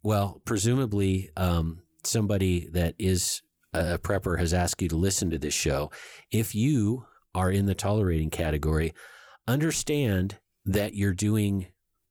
well, presumably um, somebody that is a, a prepper has asked you to listen to this show, if you are in the tolerating category, understand that you're doing